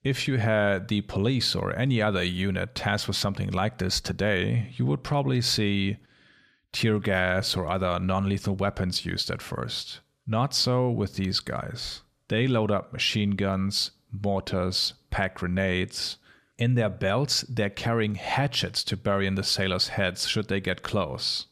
If you had the police or any other unit tasked with something like this today, you would probably see tear gas or other non lethal weapons used at first. Not so with these guys. They load up machine guns, mortars, pack grenades in their belts, they're carrying hatchets to bury in the sailors' heads should they get close.